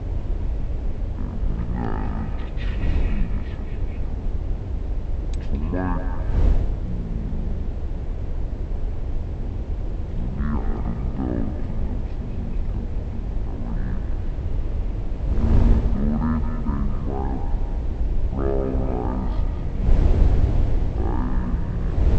우리나라로 이제 7순이 되셨군요. 정말 그어 눈이 아름다웠던 여성으로 기억됩니다. 마이 Don't make my brown eyes blue. 나의 이